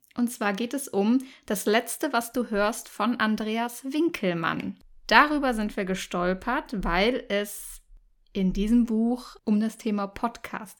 Und zwar geht es um Das Letzte, was du hörst von Andreas Winkelmann. Darüber sind wir gestolpert, weil es in diesem Buch um das Thema Podcast